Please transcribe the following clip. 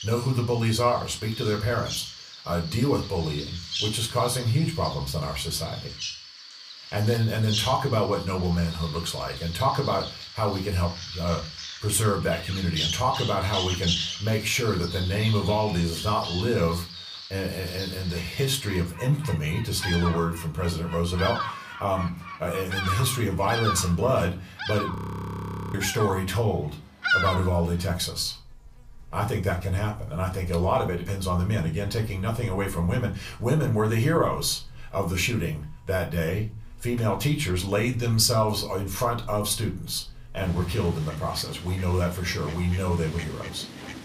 know who the bullies are, speak to their parents, uh, deal with bullying, which is causing huge problems in our society, and then and then talk about what noble manhood looks like, and talk about how we can help uh, preserve that community, and talk about how we can make sure that the name of Aldi does not live. And, and, and the history of infamy, to steal a word from President Roosevelt, um, uh, and the history of violence and blood, but, but, greater story told about Uvalde, Texas. I think that can happen. And I think a lot of it depends on the men. Again, taking nothing away from women, women were the heroes of the shooting that day. Female teachers laid themselves in front of students and were killed in the process. We know that for sure. We know they were heroes.